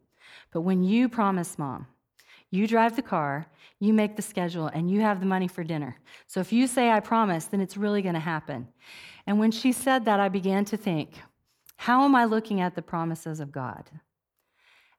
but when you promise mom you drive the car you make the schedule and you have the money for dinner so if you say i promise then it's really going to happen and when she said that i began to think how am i looking at the promises of god